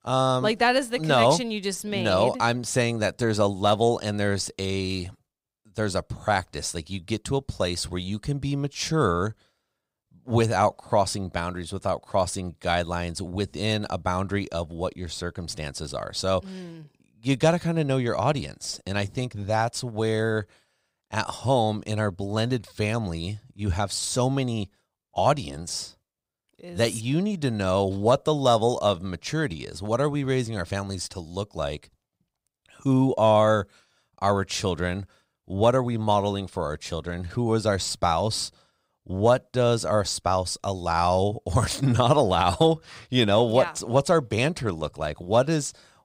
Um, like that is the connection no, you just made. No, I'm saying that there's a level and there's a there's a practice. Like you get to a place where you can be mature without crossing boundaries, without crossing guidelines within a boundary of what your circumstances are. So mm. you got to kind of know your audience, and I think that's where at home in our blended family you have so many audience. Is. that you need to know what the level of maturity is what are we raising our families to look like who are our children what are we modeling for our children who is our spouse what does our spouse allow or not allow you know what's yeah. what's our banter look like what is